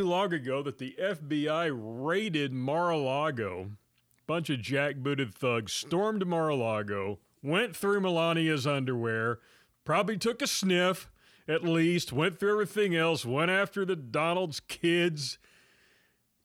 long ago that the FBI raided Mar-a-Lago. A bunch of jackbooted thugs, stormed Mar-a-Lago, went through Melania's underwear, probably took a sniff, at least, went through everything else, went after the Donald's kids